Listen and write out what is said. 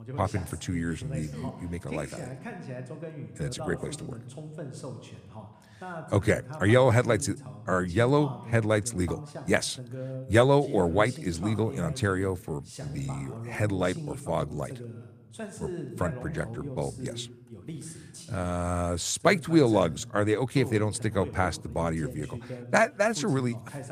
pop in for two years and leave. You you make a life out of it, and it's a great place to work. Okay, are yellow headlights are yellow headlights legal? Yes, yellow or white is legal in Ontario for the headlight or fog light, or front projector bulb. Yes. Uh, spiked wheel lugs are they okay if they don't stick out past the body of your vehicle? That that's a really